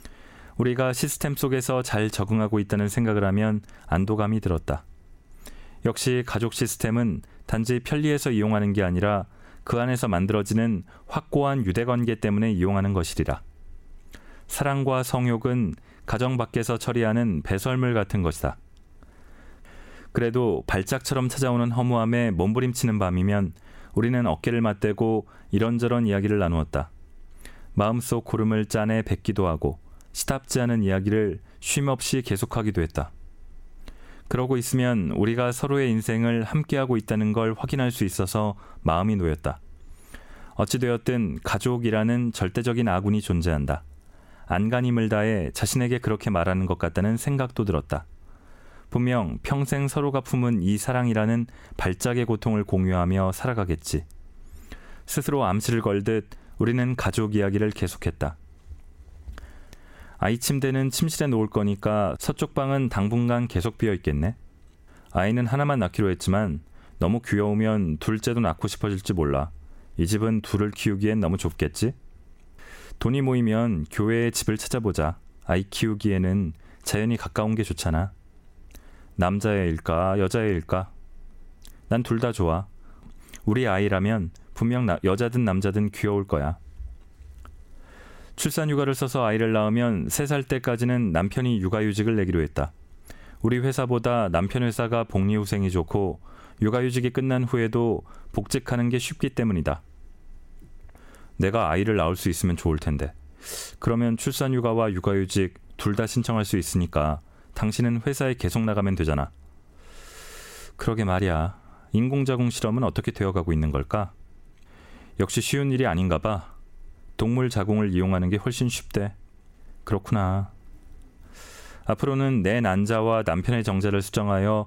우리가 시스템 속에서 잘 적응하고 있다는 생각을 하면 안도감이 들었다. 역시 가족 시스템은 단지 편리해서 이용하는 게 아니라 그 안에서 만들어지는 확고한 유대관계 때문에 이용하는 것이리라. 사랑과 성욕은 가정 밖에서 처리하는 배설물 같은 것이다. 그래도 발작처럼 찾아오는 허무함에 몸부림치는 밤이면 우리는 어깨를 맞대고 이런저런 이야기를 나누었다. 마음속 구름을 짜내 뱉기도 하고. 시답지 않은 이야기를 쉼없이 계속하기도 했다. 그러고 있으면 우리가 서로의 인생을 함께하고 있다는 걸 확인할 수 있어서 마음이 놓였다. 어찌되었든 가족이라는 절대적인 아군이 존재한다. 안간힘을 다해 자신에게 그렇게 말하는 것 같다는 생각도 들었다. 분명 평생 서로가 품은 이 사랑이라는 발작의 고통을 공유하며 살아가겠지. 스스로 암시를 걸듯 우리는 가족 이야기를 계속했다. 아이 침대는 침실에 놓을 거니까 서쪽 방은 당분간 계속 비어 있겠네? 아이는 하나만 낳기로 했지만 너무 귀여우면 둘째도 낳고 싶어질지 몰라. 이 집은 둘을 키우기엔 너무 좁겠지? 돈이 모이면 교회의 집을 찾아보자. 아이 키우기에는 자연이 가까운 게 좋잖아. 남자애일까, 여자애일까? 난둘다 좋아. 우리 아이라면 분명 나, 여자든 남자든 귀여울 거야. 출산휴가를 써서 아이를 낳으면 3살 때까지는 남편이 육아휴직을 내기로 했다. 우리 회사보다 남편 회사가 복리후생이 좋고 육아휴직이 끝난 후에도 복직하는 게 쉽기 때문이다. 내가 아이를 낳을 수 있으면 좋을 텐데. 그러면 출산휴가와 육아휴직 둘다 신청할 수 있으니까 당신은 회사에 계속 나가면 되잖아. 그러게 말이야. 인공자궁 실험은 어떻게 되어가고 있는 걸까? 역시 쉬운 일이 아닌가 봐. 동물 자궁을 이용하는 게 훨씬 쉽대. 그렇구나. 앞으로는 내 난자와 남편의 정자를 수정하여